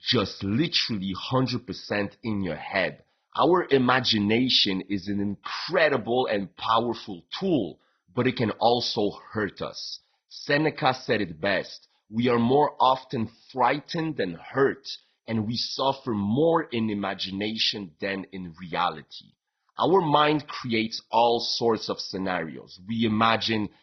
just literally 100% in your head. Our imagination is an incredible and powerful tool, but it can also hurt us. Seneca said it best. We are more often frightened than hurt and we suffer more in imagination than in reality. Our mind creates all sorts of scenarios. We imagine